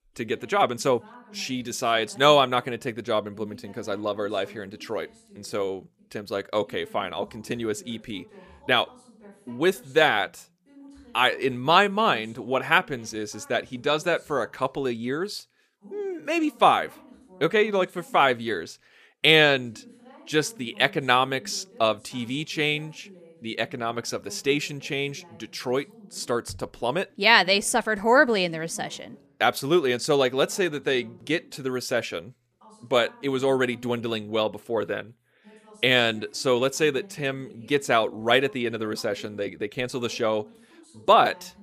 to get the job and so she decides no i'm not going to take the job in bloomington because i love our life here in detroit and so tim's like okay fine i'll continue as ep now with that, I in my mind, what happens is, is that he does that for a couple of years, maybe five, okay? like for five years. And just the economics of TV change, the economics of the station change, Detroit starts to plummet. Yeah, they suffered horribly in the recession. Absolutely. And so like, let's say that they get to the recession, but it was already dwindling well before then and so let's say that tim gets out right at the end of the recession they they cancel the show but